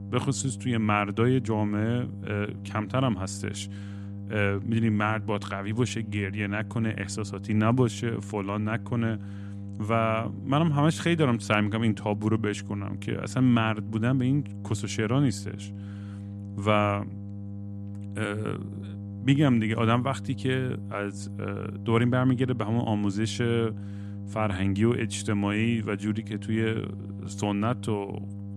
به خصوص توی مردای جامعه کمتر هم هستش میدونی مرد باید قوی باشه گریه نکنه احساساتی نباشه فلان نکنه و منم همش خیلی دارم سعی میکنم این تابو رو بشکنم که اصلا مرد بودن به این کسوشرا نیستش و میگم دیگه آدم وقتی که از دورین برمیگرده به همون آموزش فرهنگی و اجتماعی و جوری که توی سنت و